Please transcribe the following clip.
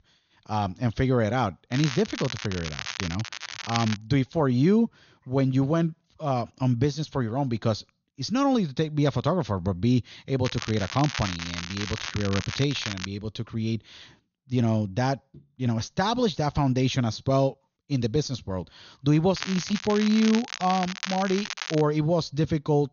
um, and figure it out and it's difficult to figure it out you know um, do it for you when you went uh, on business for your own because it's not only to take, be a photographer but be able to create a company and be able to create a reputation and be able to create you know that you know establish that foundation as well in the business world do it was easy for you um marty or it was difficult